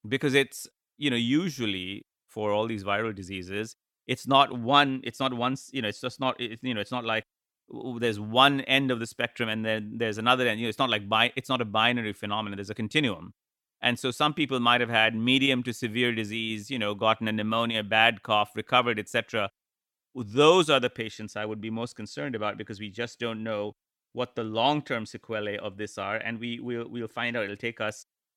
because it's, you know, usually, for all these viral diseases, it's not one, it's not once, you know, it's just not, it, you know, it's not like there's one end of the spectrum and then there's another end. You know, it's not like bi- it's not a binary phenomenon, there's a continuum. And so some people might have had medium to severe disease, you know, gotten a pneumonia, bad cough, recovered, etc. Those are the patients I would be most concerned about because we just don't know what the long term sequelae of this are. And we, we'll, we'll find out, it'll take us